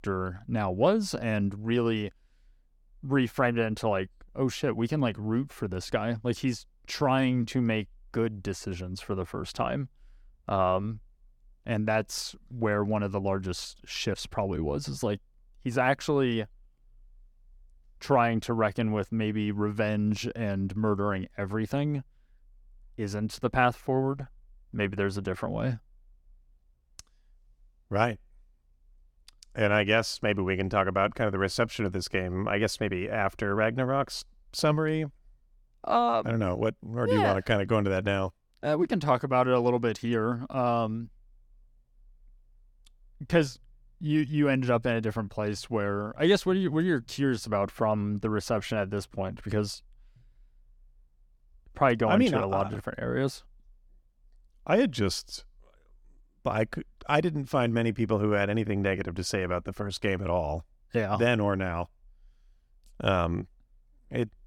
now was and really reframed it into like oh shit we can like root for this guy like he's trying to make good decisions for the first time um and that's where one of the largest shifts probably was is like he's actually trying to reckon with maybe revenge and murdering everything isn't the path forward maybe there's a different way right and i guess maybe we can talk about kind of the reception of this game i guess maybe after ragnarok's summary um, i don't know what or yeah. do you want to kind of go into that now uh, we can talk about it a little bit here because um, you you ended up in a different place where i guess what are you, what are you curious about from the reception at this point because probably going to I mean, a uh, lot of different areas i had just I, could, I didn't find many people who had anything negative to say about the first game at all, Yeah. then or now. Um, it